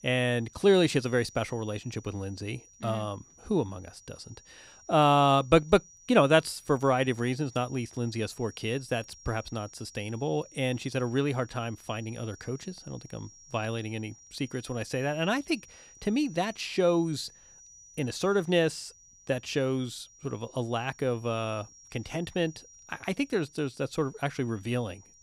and clearly she has a very special relationship with Lindsay. Mm-hmm. Um, who among us doesn't, uh, but, but, you know, that's for a variety of reasons. Not least, Lindsay has four kids. That's perhaps not sustainable, and she's had a really hard time finding other coaches. I don't think I'm violating any secrets when I say that. And I think, to me, that shows an assertiveness that shows sort of a lack of uh, contentment. I-, I think there's there's that sort of actually revealing